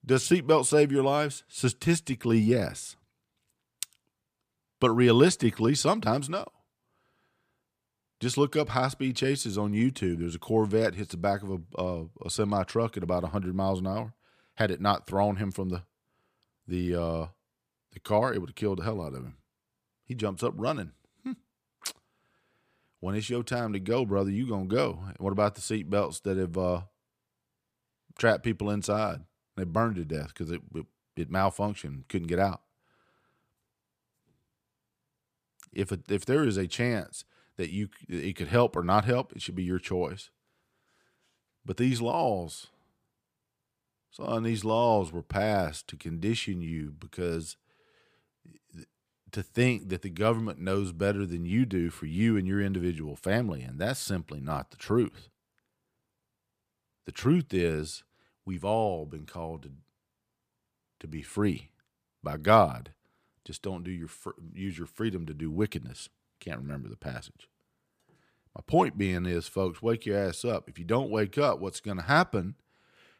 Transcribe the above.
does seatbelt save your lives statistically yes but realistically sometimes no just look up high speed chases on YouTube. There's a Corvette hits the back of a uh, a semi truck at about hundred miles an hour. Had it not thrown him from the the uh, the car, it would have killed the hell out of him. He jumps up running. Hmm. When it's your time to go, brother, you are gonna go? And what about the seat belts that have uh, trapped people inside? They burned to death because it, it it malfunctioned, couldn't get out. If a, if there is a chance. That you it could help or not help it should be your choice. But these laws, son, these laws were passed to condition you because to think that the government knows better than you do for you and your individual family, and that's simply not the truth. The truth is, we've all been called to to be free by God. Just don't do your use your freedom to do wickedness. Can't remember the passage. My point being is, folks, wake your ass up. If you don't wake up, what's going to happen